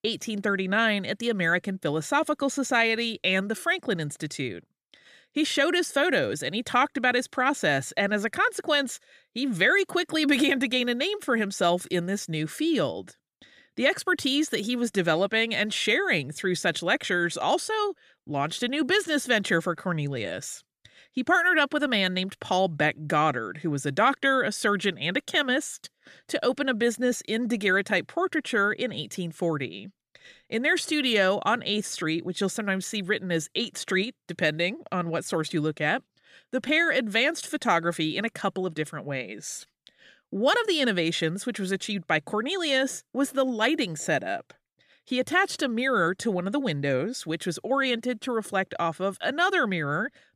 at the American Philosophical Society and the Franklin Institute. He showed his photos and he talked about his process, and as a consequence, he very quickly began to gain a name for himself in this new field. The expertise that he was developing and sharing through such lectures also launched a new business venture for Cornelius. He partnered up with a man named Paul Beck Goddard, who was a doctor, a surgeon, and a chemist, to open a business in daguerreotype portraiture in 1840. In their studio on 8th Street, which you'll sometimes see written as 8th Street, depending on what source you look at, the pair advanced photography in a couple of different ways. One of the innovations which was achieved by Cornelius was the lighting setup. He attached a mirror to one of the windows, which was oriented to reflect off of another mirror